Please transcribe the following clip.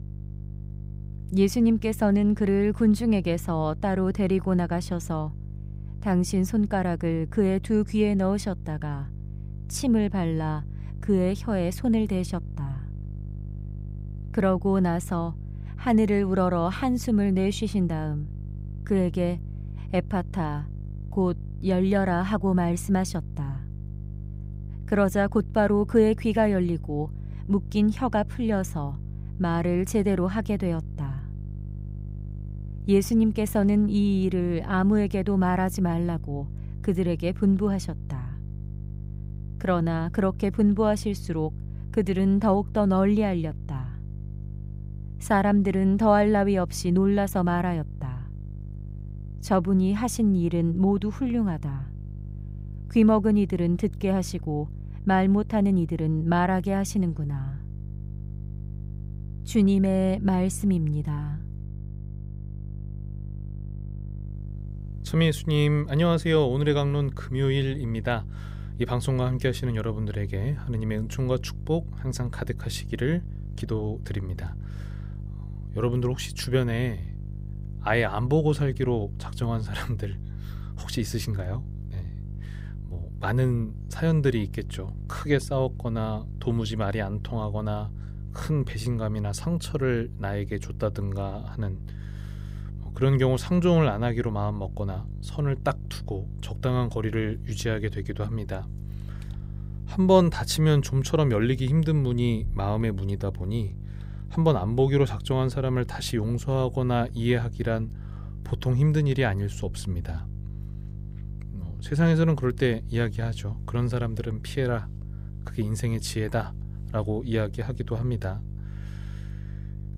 예수님께서는 그를 군중에게서 따로 데리고 나가셔서 당신 손가락을 그의 두 귀에 넣으셨다가 침을 발라 그의 혀에 손을 대셨다. 그러고 나서 하늘을 우러러 한숨을 내쉬신 다음 그에게 에파타, 곧 열려라 하고 말씀하셨다. 그러자 곧바로 그의 귀가 열리고 묶인 혀가 풀려서 말을 제대로 하게 되었다. 예수님께서는 이 일을 아무에게도 말하지 말라고 그들에게 분부하셨다. 그러나 그렇게 분부하실수록 그들은 더욱더 널리 알렸다. 사람들은 더할 나위 없이 놀라서 말하였다. 저분이 하신 일은 모두 훌륭하다. 귀먹은 이들은 듣게 하시고 말 못하는 이들은 말하게 하시는구나. 주님의 말씀입니다. 수민 예수님 안녕하세요 오늘의 강론 금요일입니다 이 방송과 함께 하시는 여러분들에게 하느님의 은총과 축복 항상 가득하시기를 기도드립니다 여러분들 혹시 주변에 아예 안 보고 살기로 작정한 사람들 혹시 있으신가요 네뭐 많은 사연들이 있겠죠 크게 싸웠거나 도무지 말이 안 통하거나 큰 배신감이나 상처를 나에게 줬다든가 하는 그런 경우 상종을 안 하기로 마음 먹거나 선을 딱 두고 적당한 거리를 유지하게 되기도 합니다. 한번 다치면 좀처럼 열리기 힘든 문이 마음의 문이다 보니 한번 안 보기로 작정한 사람을 다시 용서하거나 이해하기란 보통 힘든 일이 아닐 수 없습니다. 뭐, 세상에서는 그럴 때 이야기하죠. 그런 사람들은 피해라. 그게 인생의 지혜다. 라고 이야기하기도 합니다.